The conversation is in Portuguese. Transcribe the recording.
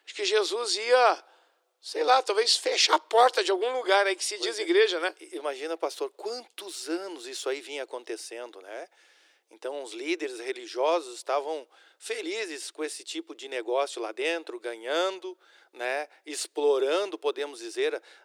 Acho que Jesus ia, sei lá, talvez fechar a porta de algum lugar aí que se pois diz é. igreja, né? Imagina, pastor, quantos anos isso aí vinha acontecendo, né? Então, os líderes religiosos estavam felizes com esse tipo de negócio lá dentro, ganhando, né? Explorando, podemos dizer,